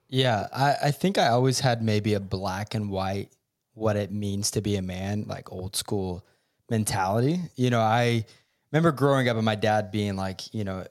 Yeah, I, I think I always had maybe a black and white what it means to be a man, like old school. Mentality. You know, I remember growing up and my dad being like, you know,